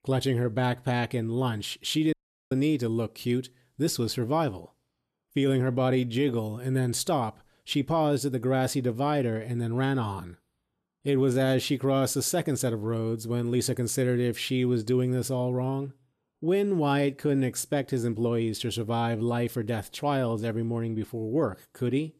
Clutching her backpack and lunch, she didn't the need to look cute. This was survival. Feeling her body jiggle and then stop, she paused at the grassy divider and then ran on. It was as she crossed the second set of roads when Lisa considered if she was doing this all wrong. When Wyatt couldn't expect his employees to survive life-or-death trials every morning before work, could he?